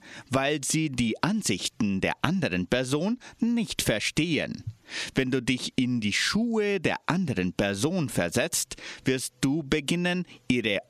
weil sie die Ansichten der anderen Person nicht verstehen. Wenn du dich in die Schuhe der anderen Person versetzt, wirst du beginnen, ihre